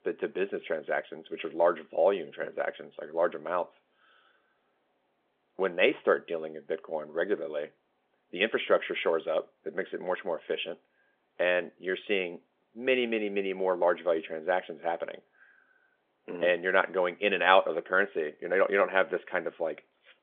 to business transactions, which are large volume transactions, like large amounts. When they start dealing in Bitcoin regularly, the infrastructure shores up. It makes it much more efficient, and you're seeing many, many, many more large value transactions happening. Mm-hmm. And you're not going in and out of the currency. you, know, you do not. You don't have this kind of like.